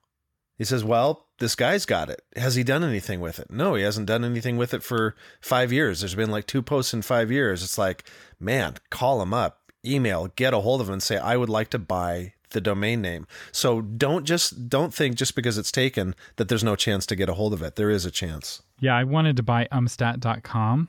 He says, well, this guy's got it. Has he done anything with it? No, he hasn't done anything with it for five years. There's been like two posts in five years. It's like, man, call him up, email, get a hold of him, and say, I would like to buy the domain name. So don't just don't think just because it's taken that there's no chance to get a hold of it. There is a chance. Yeah, I wanted to buy umstat.com